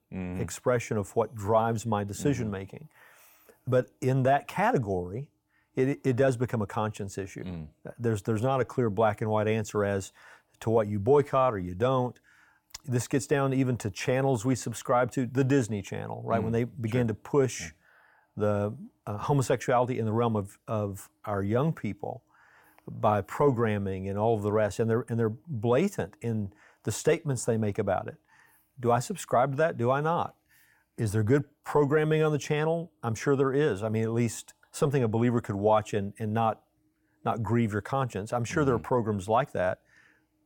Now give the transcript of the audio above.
mm. expression of what drives my decision making. Mm. But in that category it, it does become a conscience issue mm. there's there's not a clear black and white answer as to what you boycott or you don't this gets down even to channels we subscribe to the Disney Channel right mm. when they begin to push yeah. the uh, homosexuality in the realm of, of our young people by programming and all of the rest and they' and they're blatant in the statements they make about it do I subscribe to that do I not Is there good programming on the channel? I'm sure there is I mean at least, Something a believer could watch and, and not, not grieve your conscience. I'm sure mm-hmm. there are programs like that.